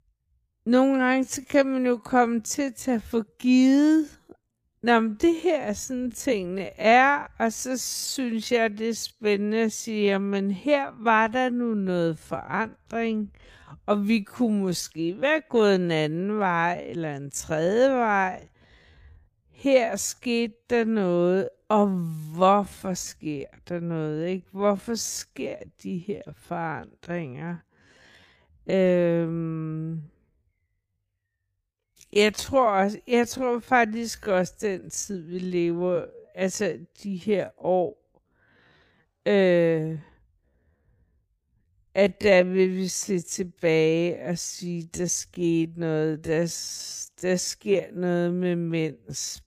nogle gange så kan man jo komme til at tage for givet, når det her sådan tingene er, og så synes jeg, det er spændende at sige, jamen, her var der nu noget forandring, og vi kunne måske være gået en anden vej, eller en tredje vej. Her skete der noget, og hvorfor sker der noget? Ikke? Hvorfor sker de her forandringer? Øhm, jeg, tror også, jeg tror faktisk også, den tid, vi lever, altså de her år, øh, at der vil vi se tilbage og sige, at der skete noget. Der, der sker noget med mænds